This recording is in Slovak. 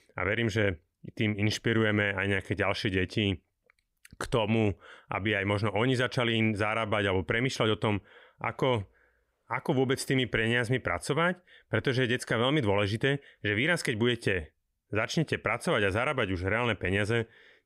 A verím, že tým inšpirujeme aj nejaké ďalšie deti k tomu, aby aj možno oni začali im zarábať, alebo premyšľať o tom, ako, ako vôbec s tými preňazmi pracovať. Pretože je decka veľmi dôležité, že výraz, keď budete začnete pracovať a zarábať už reálne peniaze,